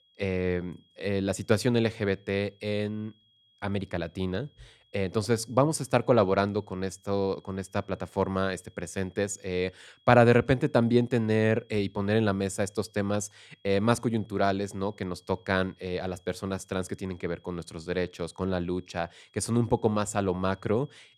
eh, eh, la situación LGBT en América Latina. Entonces, vamos a estar colaborando con esto con esta plataforma este, presentes eh, para de repente también tener eh, y poner en la mesa estos temas eh, más coyunturales, ¿no? Que nos tocan eh, a las personas trans que tienen que ver con nuestros derechos, con la lucha, que son un poco más a lo macro